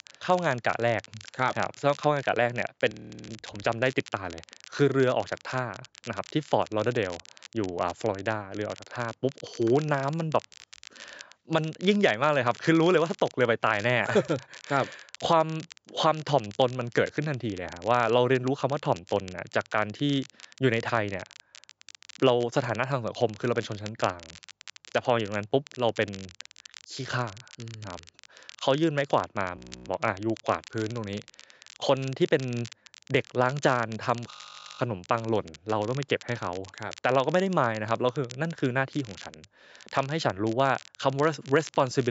ข้างานกะแรกคนระับซึ่งเข้างานกะแรกเนี่ยเป็นผมจําได้ติดตาเลยคือเรือออกจากท่านะครับที่ฟอร์ดรอเดลอยู่ฟลอริดาเรือออกจากท่าปุ๊บโอ้โหน้ามันแบบมันยิ่งใหญ่มากเลยครับคือรู้เลยว่าถ้าตกเลยไปตายแน่ครับความความถ่อมตนมันเกิดขึ้นทันทีเลยครว่าเราเรียนรู้คําว่าถ่อมตนเน่ะจากการที่อยู่ในไทยเนี่ยเราสถานะทางสังคมคือเราเป็นชนชั้นกลางแต่พออยู่ตรงนั้นปุ๊บเราเป็นขี้ข้าเขายื่นไม้กวาดมาบอกอ่ะอยู่กวาดพื้นตรงนี้คนที่เป็นเด็กล้างจานทําขนมปังหล่นเราต้องไเก็บให้เขาแต่เราก็ไม่ได้หมยนะครับเราคือนั่นคือหน้าที่ของฉันทําให้ฉันรู้ว่าคำว่า